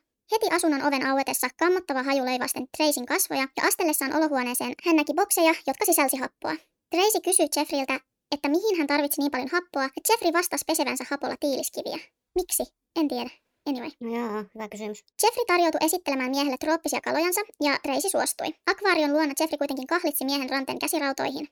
Heti asunnon oven auetessa kammottava haju löi vasten Tracyn kasvoja ja astellessaan olohuoneeseen hän näki bokseja, jotka sisälsi happoa. Tracy kysyi Jeffriltä, että mihin hän tarvitsi niin paljon happoa, että Jeffrey vastasi pesevänsä hapolla tiiliskiviä. Miksi? En tiedä. Anyway. No joo, hyvä kysymys. Jeffrey tarjoutui esittelemään miehelle trooppisia kalojansa ja Tracy suostui. Akvaarion luona Jeffrey kuitenkin kahlitsi miehen ranteen käsirautoihin.